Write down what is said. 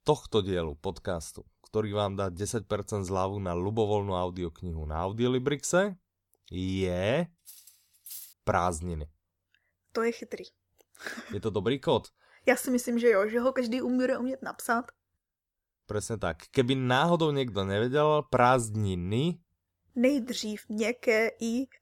tohto dielu podcastu který vám dá 10% zľavu na lubovolnou audioknihu na Audiolibrixe, je prázdniny. To je chytrý. Je to dobrý kód? Já si myslím, že jo, že ho každý umí umět napsat. Presne tak. Keby náhodou někdo nevedel prázdniny... Nejdřív něké i